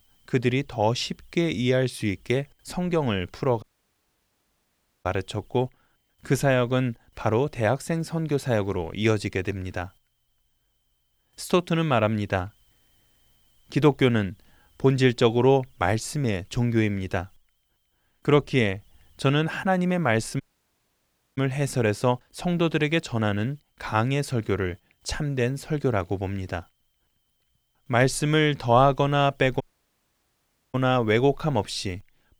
그들이 더 쉽게 이해할 수 있게 성경을 풀어 가르쳤고 그 사역은 바로 대학생 선교 사역으로 이어지게 됩니다. 스토트는 말합니다. 기독교는 본질적으로 말씀의 종교입니다. 그렇기에 저는 하나님의 말씀을 해설해서 성도들에게 전하는 강의 설교를 참된 설교라고 봅니다. 말씀을 더하거나 빼거나 왜곡함 없이